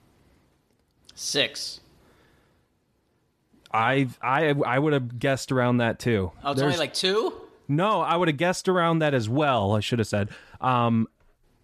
six I've, I, I would have guessed around that too oh it's only like two no i would have guessed around that as well i should have said um,